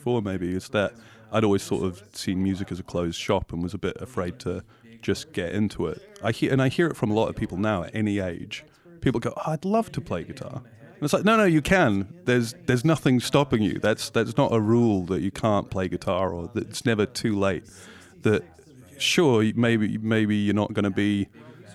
maybe, is that i'd always sort of seen music as a closed shop and was a bit afraid to just get into it. I hear, and i hear it from a lot of people now at any age. people go, oh, i'd love to play guitar. and it's like, no, no, you can. there's there's nothing stopping you. that's that's not a rule that you can't play guitar or that it's never too late. that, sure, maybe, maybe you're not going to be.